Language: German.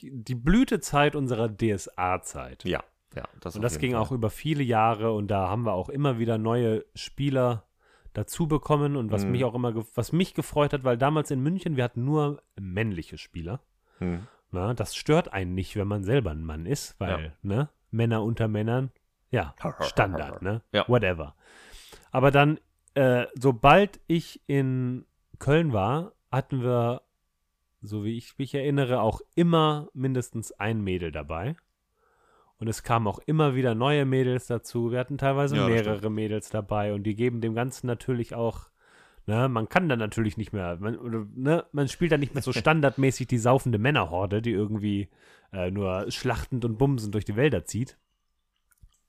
die Blütezeit unserer DSA-Zeit. Ja, ja. Das und das ging Fall. auch über viele Jahre. Und da haben wir auch immer wieder neue Spieler dazu bekommen Und was mhm. mich auch immer, ge- was mich gefreut hat, weil damals in München, wir hatten nur männliche Spieler. Mhm. Na, das stört einen nicht, wenn man selber ein Mann ist, weil ja. ne, Männer unter Männern, ja, har, har, Standard, har, har. Ne? Ja. whatever. Aber dann, äh, sobald ich in Köln war, hatten wir, so wie ich mich erinnere, auch immer mindestens ein Mädel dabei. Und es kamen auch immer wieder neue Mädels dazu. Wir hatten teilweise ja, mehrere Mädels dabei und die geben dem Ganzen natürlich auch na, man kann dann natürlich nicht mehr, man, oder, ne, man spielt dann nicht mehr so standardmäßig die saufende Männerhorde, die irgendwie äh, nur schlachtend und bumsend durch die Wälder zieht